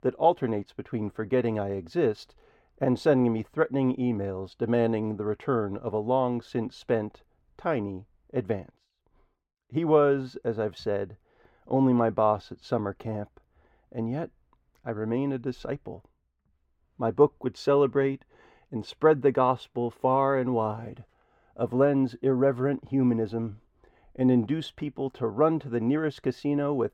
that alternates between forgetting I exist. And sending me threatening emails demanding the return of a long since spent, tiny advance. He was, as I've said, only my boss at summer camp, and yet I remain a disciple. My book would celebrate and spread the gospel far and wide of Len's irreverent humanism and induce people to run to the nearest casino